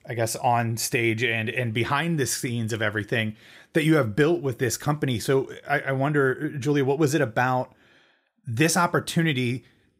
i guess on stage and and behind the scenes of everything that you have built with this company so i, I wonder julia what was it about this opportunity